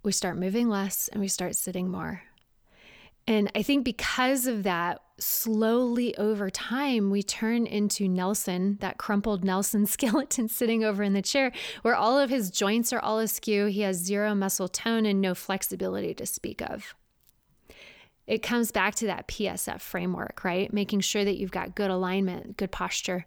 we start moving less and we start sitting more. And I think because of that, slowly over time, we turn into Nelson, that crumpled Nelson skeleton sitting over in the chair where all of his joints are all askew. He has zero muscle tone and no flexibility to speak of. It comes back to that PSF framework, right? Making sure that you've got good alignment, good posture,